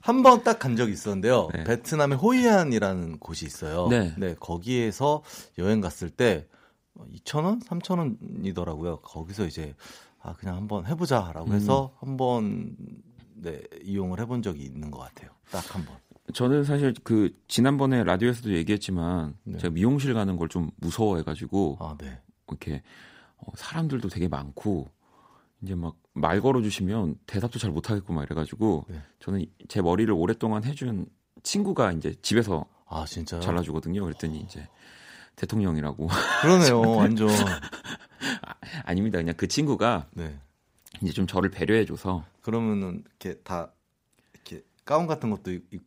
한번딱간 적이 있었는데요. 네. 베트남의 호이안이라는 곳이 있어요. 네. 네 거기에서 여행 갔을 때 2,000원? 3,000원이더라고요. 거기서 이제, 아, 그냥 한번 해보자, 라고 해서 음. 한 번, 네, 이용을 해본 적이 있는 것 같아요. 딱한 번. 저는 사실 그, 지난번에 라디오에서도 얘기했지만, 네. 제가 미용실 가는 걸좀 무서워해가지고, 아, 네. 이렇게, 어, 사람들도 되게 많고, 이제 막말 걸어주시면 대답도 잘 못하겠고, 막 이래가지고, 네. 저는 제 머리를 오랫동안 해준 친구가 이제 집에서 아, 잘라주거든요. 그랬더니 어... 이제 대통령이라고. 그러네요, 저는... 완전. 아, 아닙니다. 그냥 그 친구가 네. 이제 좀 저를 배려해줘서. 그러면은 이렇게 다, 이렇게 가운 같은 것도